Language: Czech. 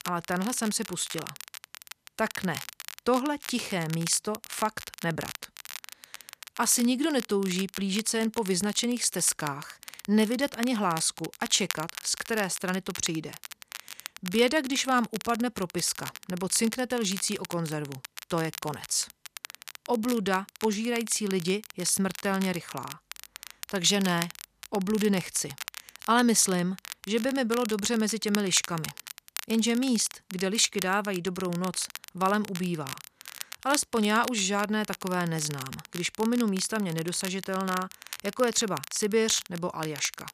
ale tenhle jsem si pustila. Tak ne, tohle tiché místo fakt nebrat. Asi nikdo netouží plížit se jen po vyznačených stezkách, nevydat ani hlásku a čekat, z které strany to přijde. Běda, když vám upadne propiska nebo cinknete lžící o konzervu. To je konec. Obluda požírající lidi je smrtelně rychlá. Takže ne, obludy nechci. Ale myslím, že by mi bylo dobře mezi těmi liškami. Jenže míst, kde lišky dávají dobrou noc, valem ubývá. Alespoň já už žádné takové neznám, když pominu místa mě nedosažitelná, jako je třeba Sibiř nebo Aljaška.